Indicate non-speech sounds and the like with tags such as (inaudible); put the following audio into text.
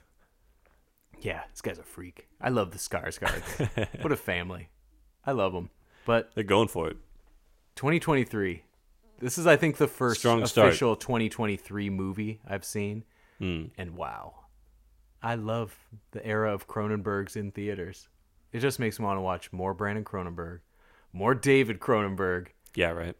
Yeah, this guy's a freak. I love the scars. Guards, (laughs) what a family. I love them. But they're going for it. 2023. This is, I think, the first Strong Official start. 2023 movie I've seen. Mm. And wow, I love the era of Cronenberg's in theaters. It just makes me want to watch more Brandon Cronenberg, more David Cronenberg. Yeah, right.